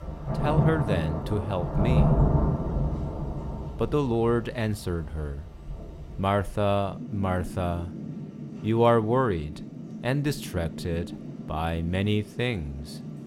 Tell her then to help me. But the Lord answered her, Martha, Martha, you are worried and distracted by many things.